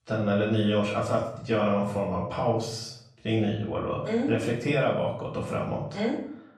eller nyårs, alltså Att göra någon form av paus kring nyår och mm. reflektera bakåt och framåt. Mm.